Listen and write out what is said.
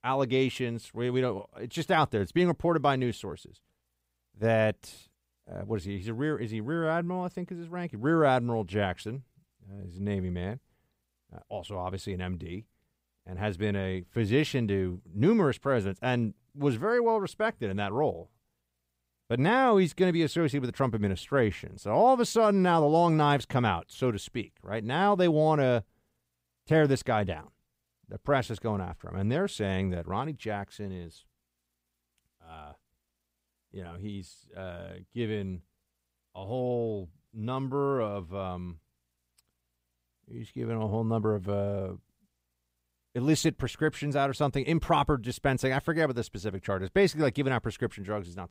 allegations. We, we don't. It's just out there. It's being reported by news sources that. Uh, what is he? He's a rear. Is he Rear Admiral? I think is his rank. Rear Admiral Jackson, uh, he's a Navy man, uh, also obviously an MD, and has been a physician to numerous presidents, and was very well respected in that role. But now he's going to be associated with the Trump administration, so all of a sudden now the long knives come out, so to speak. Right now they want to tear this guy down. The press is going after him, and they're saying that Ronnie Jackson is. Uh, you know he's, uh, given a whole number of, um, he's given a whole number of he's uh, given a whole number of illicit prescriptions out or something improper dispensing. I forget what the specific charge is. Basically, like giving out prescription drugs he's not